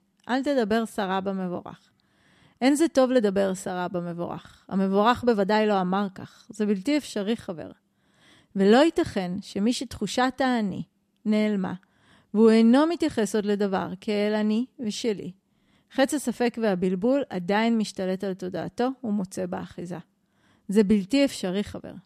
אל תדבר סרה במבורך. אין זה טוב לדבר סרה במבורך. המבורך בוודאי לא אמר כך. זה בלתי אפשרי חבר. ולא ייתכן שמי שתחושת האני נעלמה, והוא אינו מתייחס עוד לדבר כאל אני ושלי, חץ הספק והבלבול עדיין משתלט על תודעתו ומוצא באחיזה. זה בלתי אפשרי, חבר.